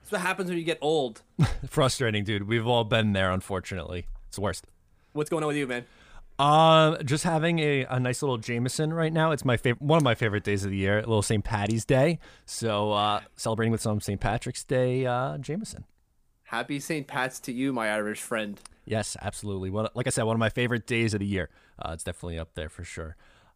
what happens when you get old. Frustrating, dude. We've all been there, unfortunately. It's the worst. What's going on with you, man? Uh, just having a, a nice little Jameson right now. It's my fav- one of my favorite days of the year, little St. Paddy's Day. So uh, celebrating with some St. Patrick's Day uh, Jameson. Happy St. Pat's to you, my Irish friend. Yes, absolutely. Well, like I said, one of my favorite days of the year. Uh, it's definitely up there for sure.